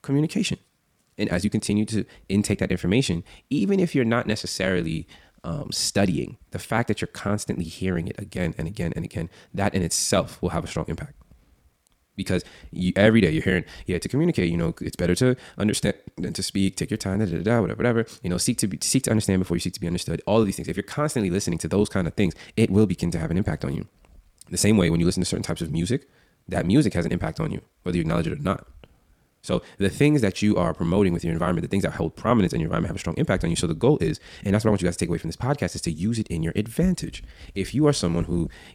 Communication. And as you continue to intake that information, even if you're not necessarily um, studying, the fact that you're constantly hearing it again and again and again, that in itself will have a strong impact. Because you, every day you're hearing, yeah, to communicate, you know, it's better to understand then to speak take your time da, da, da, da, whatever whatever you know seek to be, seek to understand before you seek to be understood all of these things if you're constantly listening to those kind of things it will begin to have an impact on you the same way when you listen to certain types of music that music has an impact on you whether you acknowledge it or not so, the things that you are promoting with your environment, the things that hold prominence in your environment, have a strong impact on you. So, the goal is, and that's what I want you guys to take away from this podcast, is to use it in your advantage. If you are someone who,